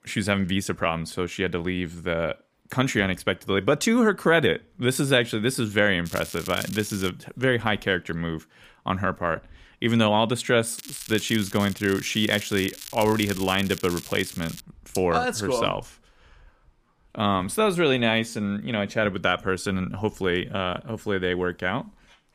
she was having visa problems, so she had to leave the country unexpectedly. But to her credit, this is actually this is very impressive. Uh, this is a very high character move on her part. Even though all the stress that she was going through, she actually already had lined up a replacement for oh, herself. Cool. Um, so that was really nice. And you know, I chatted with that person, and hopefully, uh, hopefully, they work out.